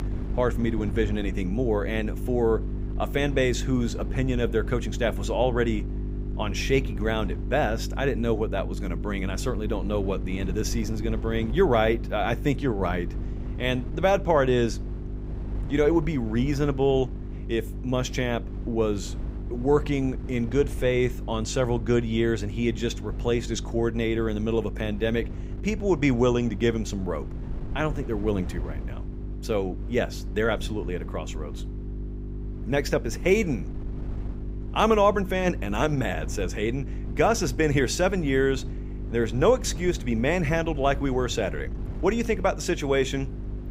hard for me to envision anything more. And for a fan base whose opinion of their coaching staff was already on shaky ground at best, I didn't know what that was going to bring. And I certainly don't know what the end of this season is going to bring. You're right. Uh, I think you're right. And the bad part is, you know, it would be reasonable if Muschamp was. Working in good faith on several good years, and he had just replaced his coordinator in the middle of a pandemic, people would be willing to give him some rope. I don't think they're willing to right now. So, yes, they're absolutely at a crossroads. Next up is Hayden. I'm an Auburn fan, and I'm mad, says Hayden. Gus has been here seven years, and there's no excuse to be manhandled like we were Saturday. What do you think about the situation?